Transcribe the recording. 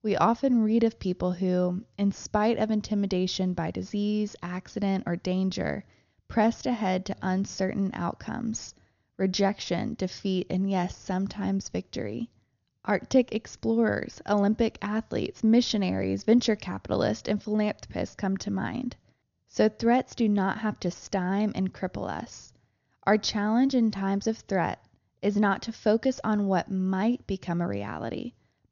we often read of people who, in spite of intimidation by disease, accident, or danger, pressed ahead to uncertain outcomes rejection, defeat, and yes, sometimes victory. Arctic explorers, Olympic athletes, missionaries, venture capitalists, and philanthropists come to mind. So, threats do not have to stymie and cripple us. Our challenge in times of threat is not to focus on what might become a reality,